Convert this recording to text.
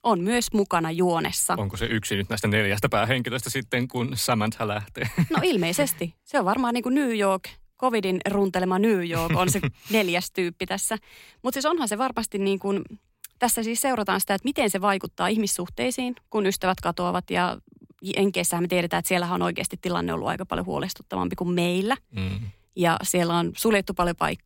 on myös mukana juonessa. Onko se yksi nyt näistä neljästä päähenkilöstä sitten, kun Samantha lähtee? No ilmeisesti. Se on varmaan niin kuin New York covidin runtelema New York on se neljäs tyyppi tässä. Mutta siis onhan se varmasti niin kuin, tässä siis seurataan sitä, että miten se vaikuttaa ihmissuhteisiin, kun ystävät katoavat ja enkeissähän me tiedetään, että siellä on oikeasti tilanne ollut aika paljon huolestuttavampi kuin meillä. Mm. Ja siellä on suljettu paljon